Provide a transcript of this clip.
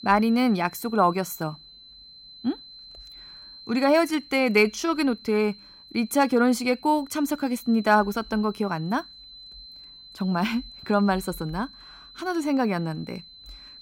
마리는 약속을 어겼어. 응? 우리가 헤어질 때내 추억의 노트에 리차 결혼식에 꼭 참석하겠습니다 하고 썼던 거 기억 안 나? 정말? 그런 말을 썼었나? 하나도 생각이 안 나는데